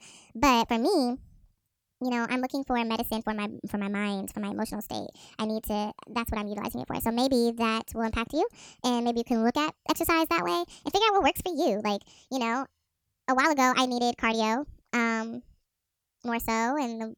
but for me you know i'm looking for medicine for my for my mind for my emotional state i need to that's what i'm utilizing it for so maybe that will impact you and maybe you can look at exercise that way and figure out what works for you like you know a while ago i needed cardio um more so and the,